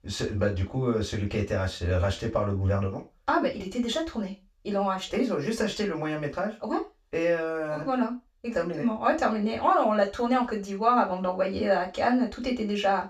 c'est, bah, du coup celui qui a été racheté, racheté par le gouvernement ah ben bah, il était déjà tourné ils l'ont acheté et ils ont juste acheté le moyen métrage ouais et euh... ah, voilà Exactement. terminé. Ouais, terminé. Oh, on l'a tourné en Côte d'Ivoire avant de l'envoyer à Cannes. Tout était déjà